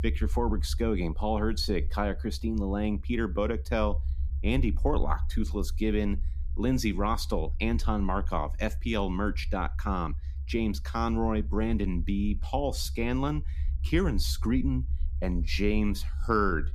Victor Forberg Skogane, Paul Hertzig, Kaya Christine Lelang, Peter Bodachtel. Andy Portlock, Toothless Gibbon, Lindsey Rostel, Anton Markov, FPLmerch.com, James Conroy, Brandon B. Paul Scanlan, Kieran Screeton, and James Hurd.